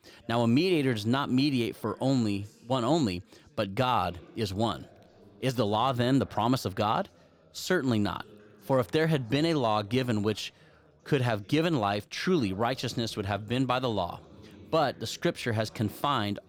now a mediator does not mediate for only one only but god is one is the law then the promise of god certainly not for if there had been a law given which could have given life truly righteousness would have been by the law but the scripture has confined